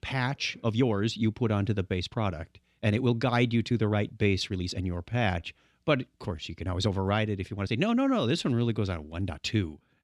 patch of yours you put onto the base product, and it will guide you to the right base release and your patch but of course you can always override it if you want to say no no no this one really goes on 1.2 you